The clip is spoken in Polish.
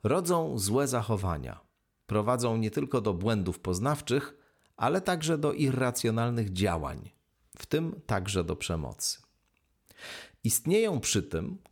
rodzą złe zachowania, prowadzą nie tylko do błędów poznawczych, ale także do irracjonalnych działań, w tym także do przemocy. Istnieją przy tym,